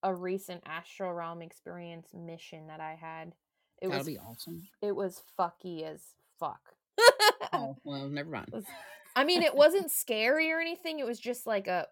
a recent Astral Realm experience mission that I had. It That'll was, be awesome. It was fucky as fuck. oh, well, never mind. I mean, it wasn't scary or anything. It was just like a